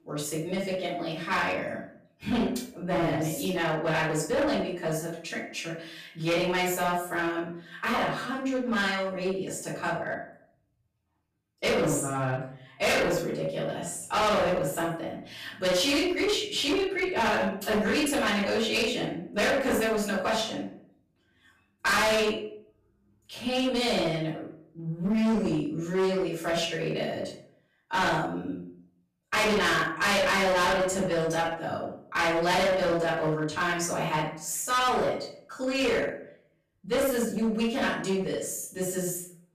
were significantly higher than yes. you know what I was billing because of tr- tr- getting myself from. I had a hundred mile radius to cover. It was. Oh God. It was ridiculous. Oh, it was something. But she agreed. She pre, um, agreed to my negotiation there because there was no question. I came in really, really frustrated. Um, I did not. I, I allowed it to build up, though. I let it build up over time, so I had solid, clear. This is you. We cannot do this. This is